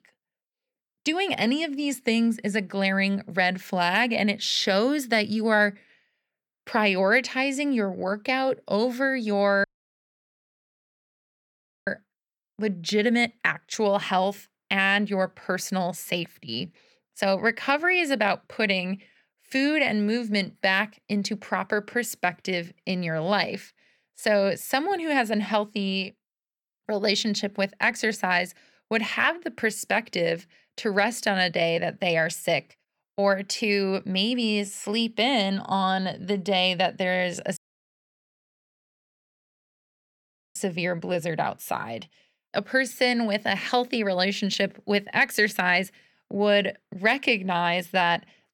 Doing any of these things is a glaring red flag, and it shows that you are prioritizing your workout over your legitimate actual health and your personal safety. So, recovery is about putting food and movement back into proper perspective in your life. So, someone who has a healthy relationship with exercise would have the perspective to rest on a day that they are sick. Or to maybe sleep in on the day that there is a severe blizzard outside. A person with a healthy relationship with exercise would recognize that